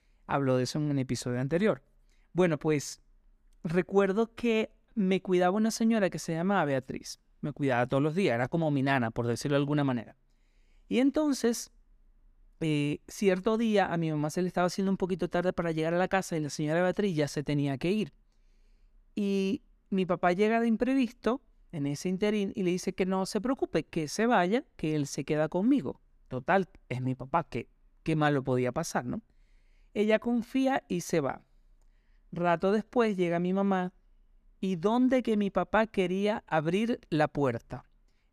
Habló de eso en un episodio anterior. Bueno, pues recuerdo que me cuidaba una señora que se llamaba Beatriz. Me cuidaba todos los días, era como mi nana, por decirlo de alguna manera. Y entonces, eh, cierto día a mi mamá se le estaba haciendo un poquito tarde para llegar a la casa y la señora Batrilla se tenía que ir. Y mi papá llega de imprevisto, en ese interín, y le dice que no se preocupe, que se vaya, que él se queda conmigo. Total, es mi papá que qué malo podía pasar, ¿no? Ella confía y se va. Rato después llega mi mamá. Y donde que mi papá quería abrir la puerta,